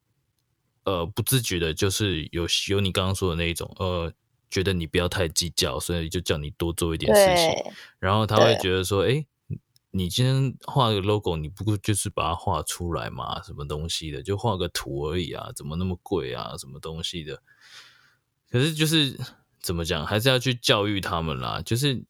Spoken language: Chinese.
呃不自觉的，就是有有你刚刚说的那一种呃。觉得你不要太计较，所以就叫你多做一点事情。然后他会觉得说：“哎，你今天画个 logo，你不过就是把它画出来嘛，什么东西的，就画个图而已啊，怎么那么贵啊，什么东西的？”可是就是怎么讲，还是要去教育他们啦。就是